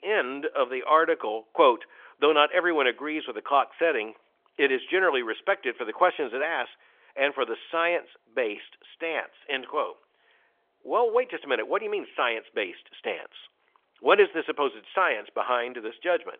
end of the article quote though not everyone agrees with the clock setting it is generally respected for the questions it asks. And for the science based stance. End quote. Well, wait just a minute. What do you mean, science based stance? What is the supposed science behind this